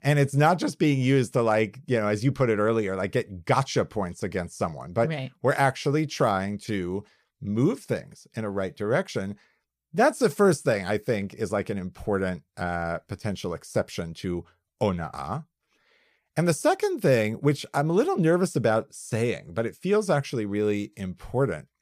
and it's not just being used to like, you know, as you put it earlier, like get gotcha points against someone, but right. we're actually trying to move things in a right direction. That's the first thing I think is like an important, uh, potential exception to ona'a. And the second thing, which I'm a little nervous about saying, but it feels actually really important.